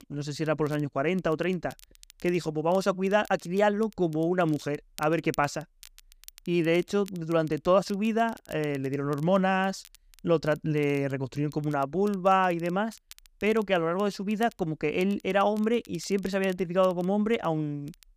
no sé si era por los años 40 o 30, que dijo: Pues vamos a cuidar, a criarlo como una mujer, a ver qué pasa. Y de hecho, durante toda su vida eh, le dieron hormonas, lo tra- le reconstruyeron como una vulva y demás, pero que a lo largo de su vida, como que él era hombre y siempre se había identificado como hombre, aun